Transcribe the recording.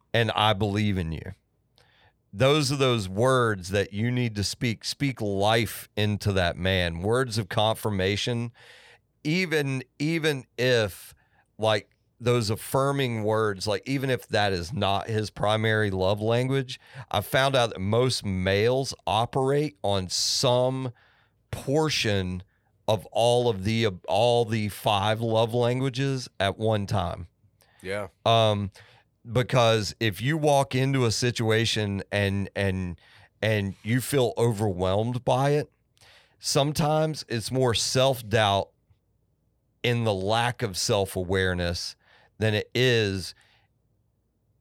And I believe in you. Those are those words that you need to speak. Speak life into that man. Words of confirmation. Even even if like those affirming words, like even if that is not his primary love language, I found out that most males operate on some portion of all of the all the five love languages at one time. Yeah. Um because if you walk into a situation and and and you feel overwhelmed by it sometimes it's more self-doubt in the lack of self-awareness than it is